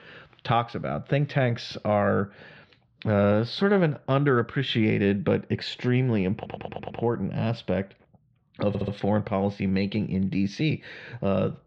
talks about. Think tanks are uh, sort of an underappreciated but extremely important aspect. Of foreign policy making in DC. Uh,